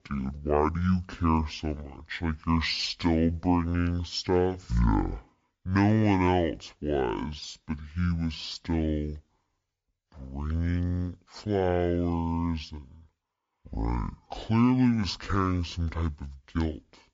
dude? Why do you care so much? Like you're still bringing stuff. Yeah, no one else was, but he was still bringing flowers, and right, clearly was carrying some type of guilt."